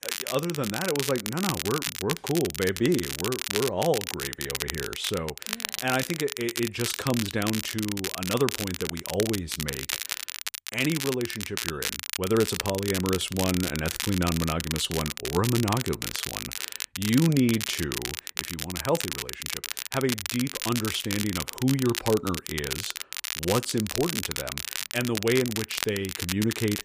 other than that it was like no no we're we're cool baby we're we're all gravy over here so yeah. and i think it, it just comes down to another point that we always make any relationship you're in whether it's a polyamorous one an ethically non-monogamous one or a monogamous one you need to if you want a healthy relationship have a deep understanding of who your partner is what's important to them and the way in which they communicate